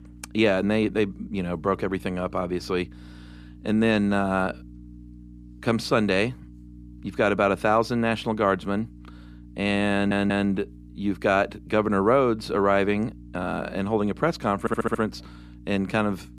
yeah and they, they you know broke everything up obviously and then uh, comes sunday you've got about a thousand national guardsmen and you've got governor rhodes arriving uh, and holding a press conference and kind of